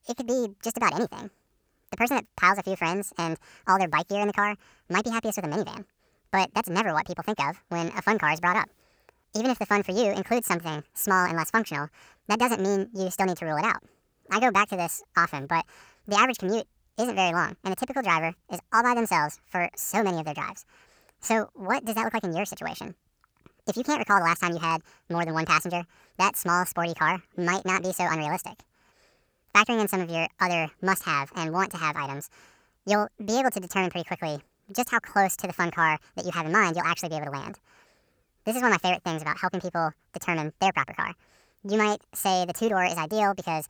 it could be just about anything. The person that piles a few friends and all their bike gear in the car. Might be happiest with a minivan, but that's never what people think of when a fun car is brought up. Even if the fun for you includes something small and less functional, that doesn't mean you still need to rule it out. I go back to this often, but the average commute isn't very long, and the typical driver is all by themselves for so many of their drives. So, what does that look like in your situation? If you can't recall the last time you had more than one passenger, that small, sporty car might not be so unrealistic. Factoring in some of your other must have and want to have items, you'll be able to determine pretty quickly just how close to the fun car that you have in mind you'll actually be able to land. This is one of my favorite things about helping people determine their proper car. You might say the two door is ideal because